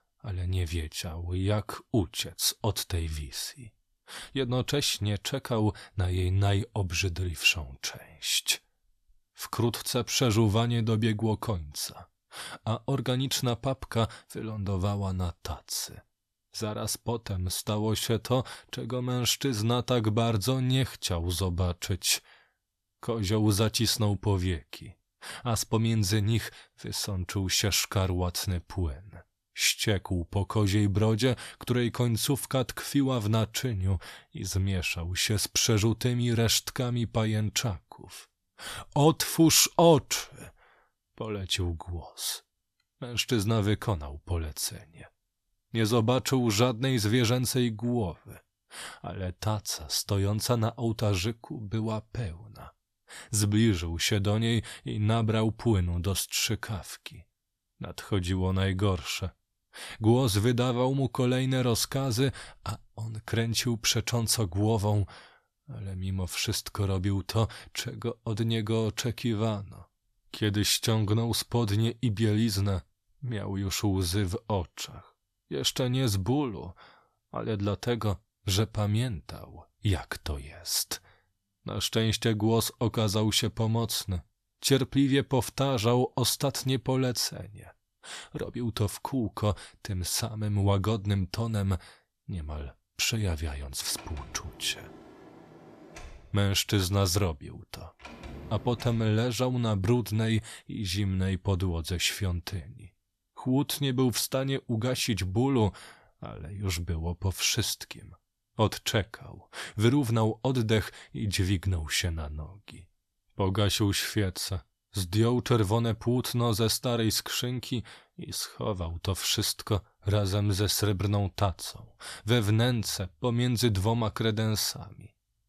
ale nie wiedział, jak uciec od tej wizji. Jednocześnie czekał na jej najobrzydliwszą część. Wkrótce przeżuwanie dobiegło końca, a organiczna papka wylądowała na tacy. Zaraz potem stało się to, czego mężczyzna tak bardzo nie chciał zobaczyć: kozioł zacisnął powieki, a z pomiędzy nich wysączył się szkarłatny płyn. Ściekł po koziej brodzie, której końcówka tkwiła w naczyniu i zmieszał się z przerzutymi resztkami pajęczaków. — Otwórz oczy! — polecił głos. Mężczyzna wykonał polecenie. Nie zobaczył żadnej zwierzęcej głowy, ale taca stojąca na ołtarzyku była pełna. Zbliżył się do niej i nabrał płynu do strzykawki. Nadchodziło najgorsze. Głos wydawał mu kolejne rozkazy, a on kręcił przecząco głową, ale mimo wszystko robił to, czego od niego oczekiwano. Kiedy ściągnął spodnie i bieliznę, miał już łzy w oczach. Jeszcze nie z bólu, ale dlatego, że pamiętał, jak to jest. Na szczęście głos okazał się pomocny, cierpliwie powtarzał ostatnie polecenie. Robił to w kółko tym samym łagodnym tonem, niemal przejawiając współczucie. Mężczyzna zrobił to. A potem leżał na brudnej i zimnej podłodze świątyni. Chłód nie był w stanie ugasić bólu, ale już było po wszystkim. Odczekał, wyrównał oddech i dźwignął się na nogi. Pogasił świecę. Zdjął czerwone płótno ze starej skrzynki i schował to wszystko razem ze srebrną tacą we wnęce pomiędzy dwoma kredensami.